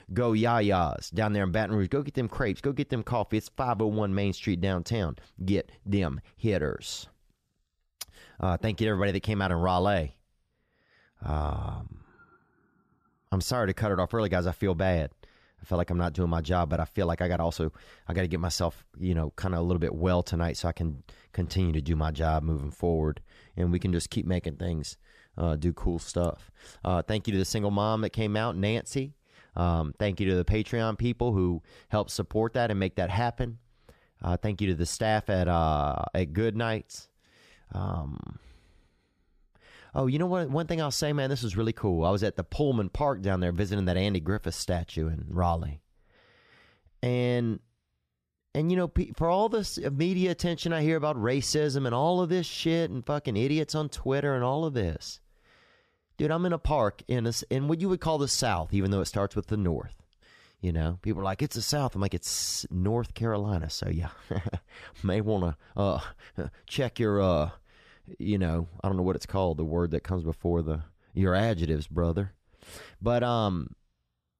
Go Yaya's down there in Baton Rouge. Go get them crepes. Go get them coffee. It's 501 Main Street downtown. Get them hitters. Uh, thank you to everybody that came out in Raleigh. Um, I'm sorry to cut it off early, guys. I feel bad. I feel like I'm not doing my job, but I feel like I got to also, I got to get myself, you know, kind of a little bit well tonight so I can continue to do my job moving forward. And we can just keep making things, uh, do cool stuff. Uh, thank you to the single mom that came out, Nancy. Um, thank you to the Patreon people who helped support that and make that happen. Uh, thank you to the staff at, uh, at Good Night's. Um. Oh, you know what one thing I'll say, man, this is really cool. I was at the Pullman Park down there visiting that Andy Griffith statue in Raleigh. And and you know, for all this media attention I hear about racism and all of this shit and fucking idiots on Twitter and all of this. Dude, I'm in a park in a, in what you would call the South, even though it starts with the North you know people are like it's the south i'm like it's north carolina so yeah may wanna uh check your uh you know i don't know what it's called the word that comes before the your adjectives brother but um